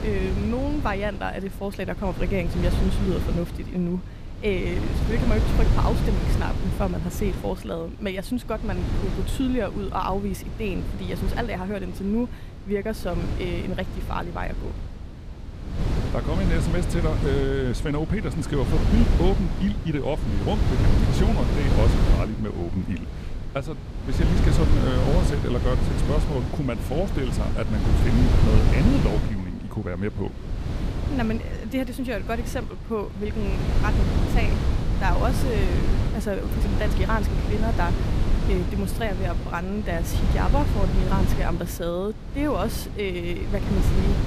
øh, nogen varianter af det forslag, der kommer fra regeringen, som jeg synes lyder fornuftigt endnu. Øh, selvfølgelig kan man jo ikke trykke på afstemningssnappen, før man har set forslaget, men jeg synes godt, man kunne gå tydeligere ud og afvise ideen, fordi jeg synes, alt det, jeg har hørt indtil nu, virker som øh, en rigtig farlig vej at gå. Der er kommet en sms til dig. Øh, Svend O. Petersen skriver, forbyd åben ild i det offentlige rum ved demonstrationer. det er også farligt med åben ild. Altså, hvis jeg lige skal sådan, øh, oversætte eller gøre det til et spørgsmål, kunne man forestille sig, at man kunne finde noget andet lovgivning, I kunne være med på? Næmen, det her det synes jeg er et godt eksempel på, hvilken retning det kan tage. Der er jo også øh, altså, f.eks. danske-iranske kvinder, der øh, demonstrerer ved at brænde deres hijaber foran den iranske ambassade. Det er jo også øh, hvad kan man sige,